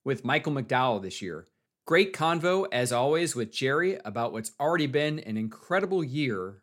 with michael mcdowell this year great convo as always with jerry about what's already been an incredible year